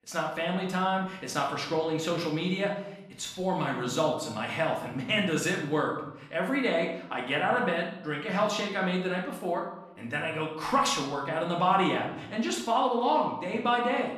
It's not family time, it's not for scrolling social media, it's for my results and my health. And man, does it work! Every day, I get out of bed, drink a health shake I made the night before, and then I go crush a workout in the Body app and just follow along day by day.